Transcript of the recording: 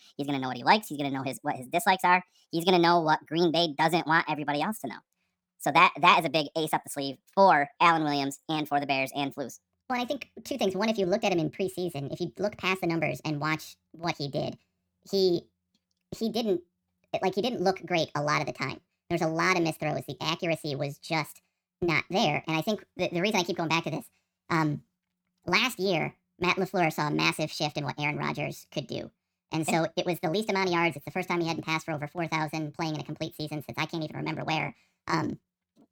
He's going to know what he likes. He's going to know his what his dislikes are. He's going to know what Green Bay doesn't want everybody else to know. So that, that is a big ace up the sleeve for Allen Williams and for the Bears and Flus. Well, and I think two things. One, if you looked at him in preseason, if you look past the numbers and watch what he did, he he didn't like he didn't look great a lot of the time. There was a lot of misthrows. The accuracy was just not there. And I think the the reason I keep going back to this um, last year, Matt Lafleur saw a massive shift in what Aaron Rodgers could do. And so it was the least amount of yards. It's the first time he hadn't passed for over four thousand, playing in a complete season since I can't even remember where. Um,